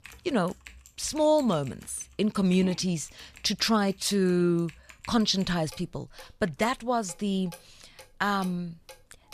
you know small moments in communities to try to conscientize people but that was the um,